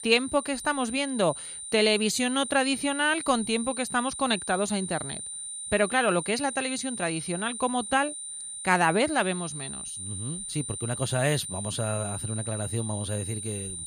tiempo que estamos viendo televisión no tradicional con tiempo que estamos conectados a Internet. Pero claro, lo que es la televisión tradicional como tal, cada vez la vemos menos. Uh-huh. Sí, porque una cosa es. Vamos a hacer una aclaración, vamos a decir que